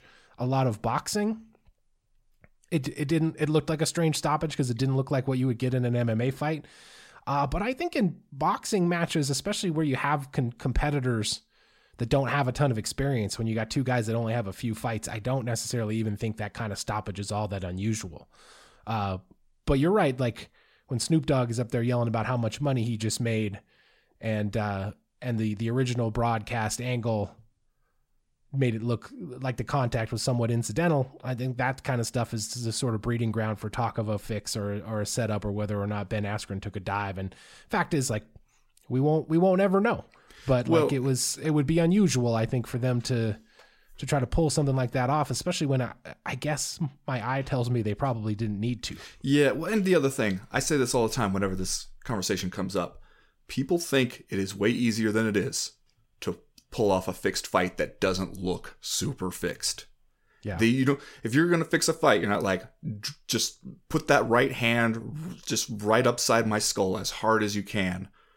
a lot of boxing. It it didn't it looked like a strange stoppage because it didn't look like what you would get in an MMA fight, uh, but I think in boxing matches, especially where you have con- competitors that don't have a ton of experience, when you got two guys that only have a few fights, I don't necessarily even think that kind of stoppage is all that unusual. Uh, but you're right, like when Snoop Dogg is up there yelling about how much money he just made, and uh, and the, the original broadcast angle. Made it look like the contact was somewhat incidental. I think that kind of stuff is the sort of breeding ground for talk of a fix or, or a setup or whether or not Ben Askren took a dive. And fact is, like, we won't we won't ever know. But like, well, it was it would be unusual, I think, for them to to try to pull something like that off, especially when I I guess my eye tells me they probably didn't need to. Yeah. Well, and the other thing, I say this all the time, whenever this conversation comes up, people think it is way easier than it is to. Pull off a fixed fight that doesn't look super fixed. Yeah. The, you know, if you're gonna fix a fight, you're not like just put that right hand just right upside my skull as hard as you can,